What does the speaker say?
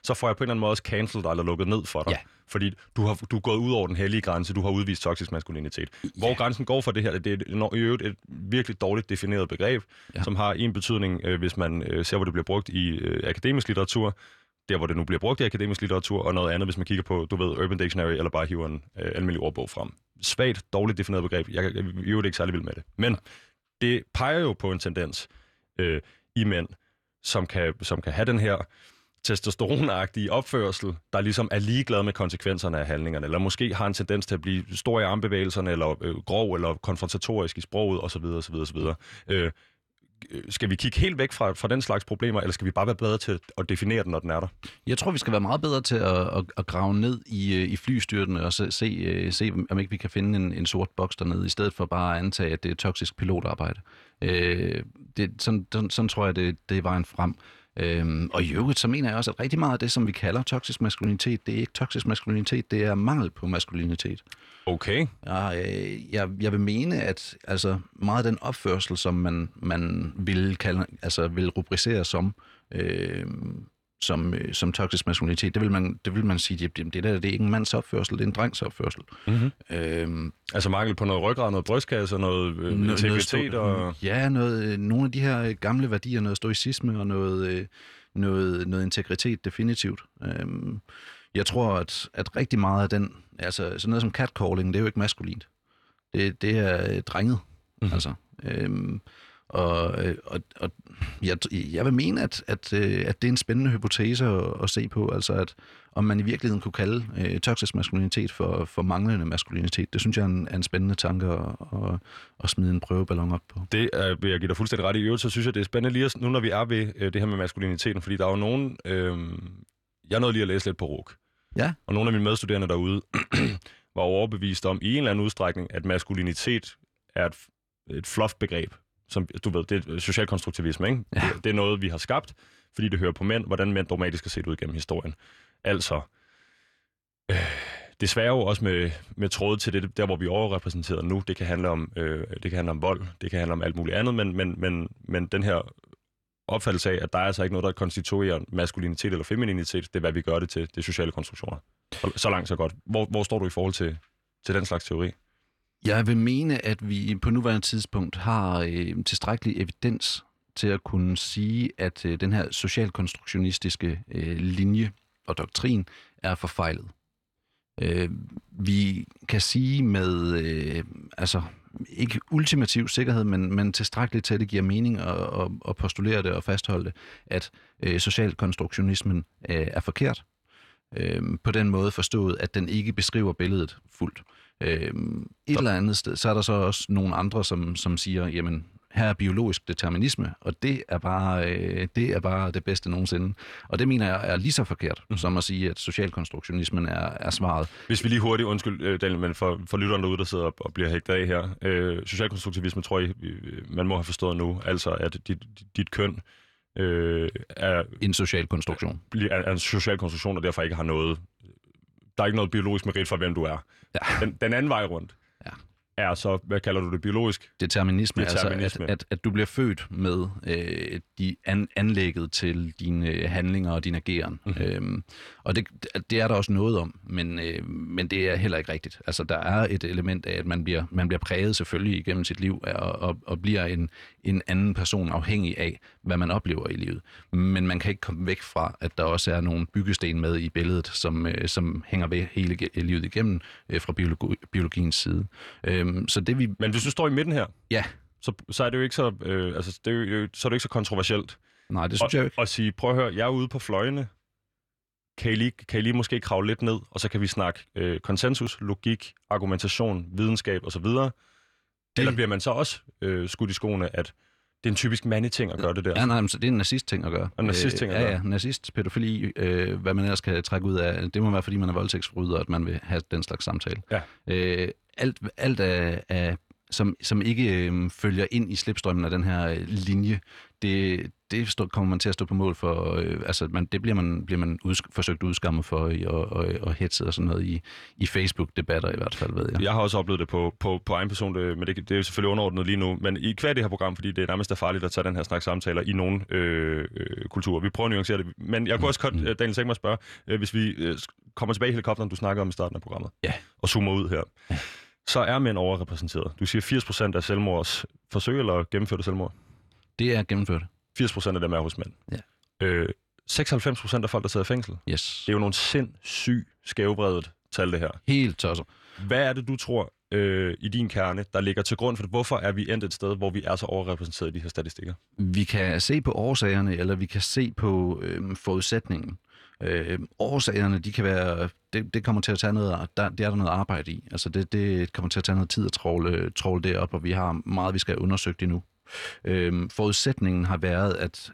så får jeg på en eller anden måde også cancelled dig eller lukket ned for dig. Ja. Fordi du har du er gået ud over den hellige grænse, du har udvist toksisk maskulinitet. Hvor ja. grænsen går for det her, det er når, i øvrigt et virkelig dårligt defineret begreb, ja. som har en betydning, øh, hvis man øh, ser, hvor det bliver brugt i øh, akademisk litteratur, der hvor det nu bliver brugt i akademisk litteratur, og noget andet, hvis man kigger på, du ved, Urban Dictionary eller bare hiver en øh, almindelig ordbog frem. Svagt, dårligt defineret begreb. Jeg, jeg er jo ikke særlig vild med det. Men, det peger jo på en tendens øh, i mænd, som kan, som kan have den her testosteronagtige opførsel, der ligesom er ligeglad med konsekvenserne af handlingerne, eller måske har en tendens til at blive stor i armbevægelserne, eller øh, grov eller konfrontatorisk i sproget, osv., osv., osv., skal vi kigge helt væk fra, fra den slags problemer, eller skal vi bare være bedre til at definere den, når den er der? Jeg tror, vi skal være meget bedre til at, at grave ned i, i flystyrten og se, se, se, om ikke vi kan finde en, en sort boks dernede, i stedet for bare at antage, at det er toksisk pilotarbejde. Det, sådan, sådan, sådan tror jeg, det, det er vejen frem. Øhm, og i øvrigt, så mener jeg også, at rigtig meget af det, som vi kalder toksisk maskulinitet, det er ikke toksisk maskulinitet, det er mangel på maskulinitet. Okay. Ja, øh, jeg, jeg vil mene, at altså meget af den opførsel, som man, man vil, kalde, altså vil rubricere som... Øh, som, som toksisk maskulinitet, det vil man, det vil man sige, at det, er, det er ikke en mands opførsel, det er en drengs opførsel. Mm-hmm. Øhm, altså mangel på noget ryggrad, noget brystkasse, noget, noget integritet? Noget sto- og... Ja, noget, nogle af de her gamle værdier, noget stoicisme og noget, noget, noget, noget integritet, definitivt. Øhm, jeg tror, at, at rigtig meget af den, altså sådan noget som catcalling, det er jo ikke maskulint. Det, det er drenget, mm-hmm. altså. Øhm, og, og, og jeg, jeg vil mene, at, at, at det er en spændende hypotese at, at se på, altså at, om man i virkeligheden kunne kalde uh, toksisk maskulinitet for, for manglende maskulinitet. Det synes jeg er en, er en spændende tanke at, at, at smide en prøveballon op på. Det er, vil jeg give dig fuldstændig ret i øvrigt, så synes jeg, det er spændende lige at, nu, når vi er ved det her med maskuliniteten, fordi der er jo nogen... Øh, jeg nåede lige at læse lidt på RUK, ja. og nogle af mine medstuderende derude var overbevist om i en eller anden udstrækning, at maskulinitet er et, et floft begreb som du ved det er socialkonstruktivisme, ikke? Ja. Det, det er noget vi har skabt, fordi det hører på mænd, hvordan mænd dramatisk har set ud gennem historien. Altså øh, det jo også med med til det, det der hvor vi er overrepræsenteret nu. Det kan handle om øh, det kan handle om vold, det kan handle om alt muligt andet, men, men, men, men den her opfattelse af at der er altså ikke noget der konstituerer maskulinitet eller femininitet, det er hvad vi gør det til. Det er sociale konstruktioner. Så langt, så godt. Hvor, hvor står du i forhold til til den slags teori? Jeg vil mene, at vi på nuværende tidspunkt har øh, tilstrækkelig evidens til at kunne sige, at øh, den her socialkonstruktionistiske øh, linje og doktrin er forfejlet. Øh, vi kan sige med øh, altså ikke ultimativ sikkerhed, men, men tilstrækkeligt til, at det giver mening at, at, at postulere det og fastholde, det, at øh, socialkonstruktionismen er, er forkert. Øh, på den måde forstået, at den ikke beskriver billedet fuldt. Æm, et så... eller andet sted så er der så også nogle andre som, som siger at her er biologisk determinisme og det er bare øh, det er bare det bedste nogensinde og det mener jeg er lige så forkert mm-hmm. som at sige at socialkonstruktionismen er, er svaret. Hvis vi lige hurtigt undskyld Dallin, men for, for ud der sidder og, og bliver hægtet af her. Øh, socialkonstruktivisme tror jeg man må have forstået nu altså at dit, dit, dit køn øh, er en social konstruktion. en social konstruktion og der derfor ikke har noget der er ikke noget biologisk merit for hvem du er ja. den, den anden vej rundt. Er så hvad kalder du det biologisk determinisme? Det altså at, at, at du bliver født med øh, de an, anlægget til dine handlinger og dine agerende. Okay. Øhm, og det, det er der også noget om, men, øh, men det er heller ikke rigtigt. Altså der er et element af, at man bliver man bliver præget selvfølgelig igennem sit liv og, og, og bliver en, en anden person afhængig af hvad man oplever i livet. Men man kan ikke komme væk fra, at der også er nogle byggesten med i billedet, som øh, som hænger ved hele livet igennem øh, fra biologi, biologiens side. Øhm, så det, vi... Men hvis du står i midten her, ja. så, så, er det jo ikke så, øh, altså, det er jo, så er det ikke så kontroversielt. Nej, det synes og, jeg og sige, prøv at høre, jeg er ude på fløjene. Kan I, lige, kan I lige måske krave lidt ned, og så kan vi snakke konsensus, øh, logik, argumentation, videnskab osv. videre. Eller det... bliver man så også øh, skudt i skoene, at det er en typisk mandeting at gøre det der? Ja, nej, men så det er en nazist ting at gøre. en øh, ja, ja, nazist ting at Ja, pædofili, øh, hvad man ellers kan trække ud af. Det må være, fordi man er voldtægtsfryder, at man vil have den slags samtale. Ja. Øh, alt alt af, af, som som ikke øh, følger ind i slipstrømmen af den her linje det det stod, kommer man til at stå på mål for og, øh, altså man det bliver man bliver man ud, forsøgt udskammet for i og og og, og sådan noget i i Facebook debatter i hvert fald ved jeg. Jeg har også oplevet det på på på egen person, det, men det det er jo selvfølgelig underordnet lige nu, men i hver det her program fordi det er nærmest er farligt at tage den her snak samtaler i nogen øh, øh, kulturer. Vi prøver at nuancere det, men jeg kunne mm-hmm. også godt Daniel mig spørge øh, hvis vi øh, kommer tilbage i helikopteren du snakker om i starten af programmet. Ja, og zoomer ud her så er mænd overrepræsenteret. Du siger, at 80% af selvmords forsøg eller gennemførte selvmord? Det er gennemført. 80% af dem er hos mænd. Ja. Øh, 96% af folk, der sidder i fængsel. Yes. Det er jo nogle sindssyg skævebredet tal, det her. Helt tosset. Hvad er det, du tror øh, i din kerne, der ligger til grund for det? Hvorfor er vi endt et sted, hvor vi er så overrepræsenteret i de her statistikker? Vi kan se på årsagerne, eller vi kan se på øh, forudsætningen. Øh, årsagerne, de kan være, det, det kommer til at tage noget, der, der, der er der noget arbejde i. Altså det, det kommer til at tage noget tid at tråle, tråle op, og vi har meget vi skal have undersøgt det nu. Øh, forudsætningen har været, at, at,